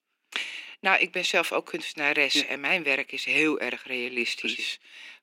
ik ben zelf ook kunstenares ja. en mijn werk is heel erg realistisch. Uh,